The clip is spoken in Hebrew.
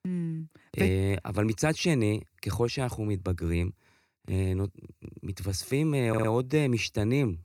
Mm. אה, ו... אבל מצד שני, ככל שאנחנו מתבגרים... מתווספים עוד משתנים